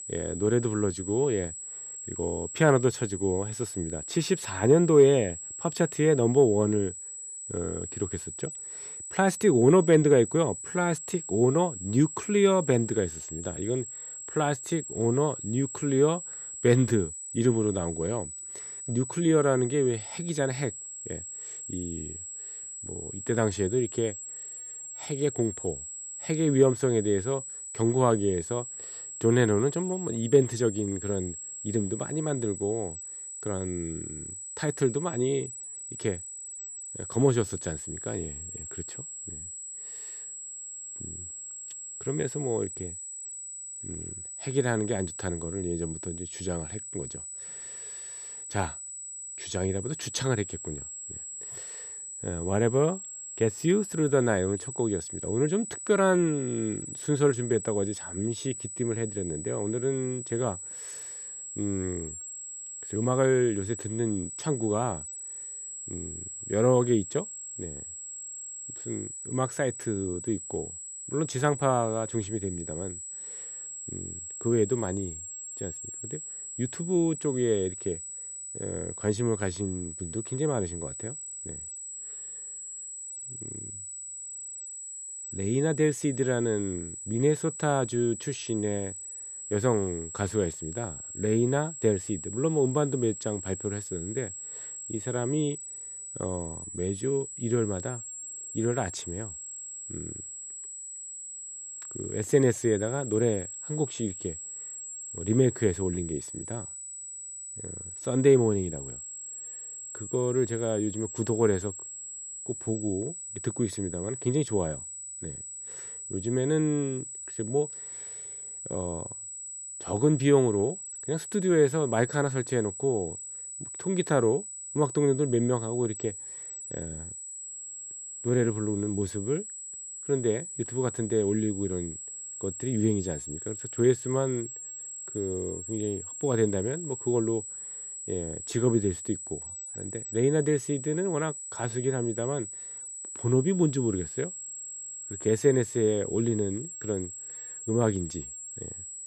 예, 노래도 불러주고. 예, 이거, 피아노도 쳐지고 했었습니다. 74년도에 팝차트에 넘버원을 어, 기록했었죠. 플라스틱 오너 밴드가 있고요. 플라스틱 오너 뉴클리어 밴드가 있었습니다. 이건 플라스틱 오너 뉴클리어 밴드 이름으로 나온 거예요. 뉴클리어라는 게왜 핵이잖아, 핵. 예. 이, 뭐 이때 당시에도 이렇게 핵의 공포, 핵의 위험성에 대해서 경고하기 위해서 존에는좀뭐 이벤트적인 그런 이름도 많이 만들고 그런 타이틀도 많이 이렇게 거머쥐었지 않습니까? 예. 예 그렇죠. 네. 예. 음. 그러면서 뭐 이렇게 음, 결이는게안 좋다는 거를 예전부터 이제 주장을 했던 거죠. 자, 주장이라보다 주창을 했겠군요. 네. 예, 레 예, h g e t 스 You Through the n i g h 오늘 첫 곡이었습니다. 오늘 좀 특별한 순서를 준비했다고 하지 잠시 기띔을 해드렸는데요. 오늘은 제가 음그 음악을 요새 듣는 창구가 음, 여러 개 있죠. 네 무슨 음악 사이트도 있고 물론 지상파가 중심이 됩니다만 음, 그 외에도 많이 있지 않습니까? 근데 유튜브 쪽에 이렇게 어, 관심을 가신 분도 굉장히 많으신 것 같아요. 네. 음, 레이나 델시드라는 미네소타주 출신의 여성 가수가 있습니다. 레이나 델시드. 물론 뭐 음반도 몇장 발표를 했었는데, 이 사람이 어, 매주 일요일마다 일요일 아침에요. 음, 그 sns에다가 노래 한 곡씩 이렇게 뭐 리메이크해서 올린 게 있습니다. 썬데이 어, 모닝이라고요. 그거를 제가 요즘에 구독을 해서 보고 듣고 있습니다만 굉장히 좋아요. 네. 요즘에는 글쎄 뭐어 적은 비용으로 그냥 스튜디오에서 마이크 하나 설치해놓고 통기타로 음악 동료들 몇명 하고 이렇게 에 노래를 불러오는 모습을 그런데 유튜브 같은 데 올리고 이런 것들이 유행이지 않습니까? 그래서 조회수만 그 굉장히 확보가 된다면 뭐 그걸로 예 직업이 될 수도 있고. 근데 레이나 델 시드는 워낙 가수긴 합니다만 본업이 뭔지 모르겠어요. 그렇게 SNS에 올리는 그런 음악인지.